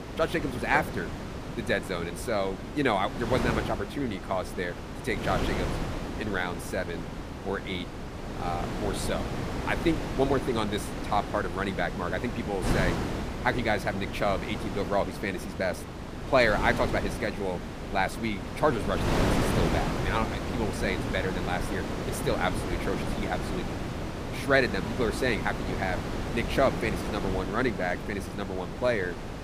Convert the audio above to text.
josh jacobs was after the dead zone and so you know I, there wasn't that much opportunity cost there to take josh jacobs in round seven or eight uh, or so i think one more thing on this top part of running back mark i think people will say how can you guys have nick chubb 18th overall he's fantasy's best player i talked about his schedule Last week, Chargers' rush defense is still bad. I mean, I don't, people will say it's better than last year. It's still absolutely atrocious. He absolutely shredded them. People are saying, how can you have Nick Chubb, fantasy's number one running back, fantasy's number one player